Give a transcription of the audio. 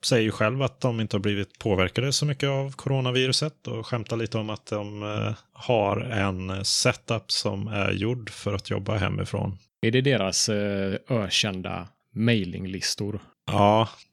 säger ju själv att de inte har blivit påverkade så mycket av coronaviruset. Och skämtar lite om att de har en setup som är gjord för att jobba hemifrån. Är det deras ökända mailinglistor? Ja,